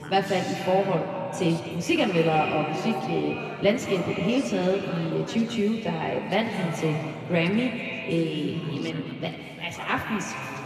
i hvert fald i forhold til musikanmeldere og musiklandskabet i det hele taget. I 2020, der vandt hun til Grammy. Øh, jamen... Hvad? Altså aftens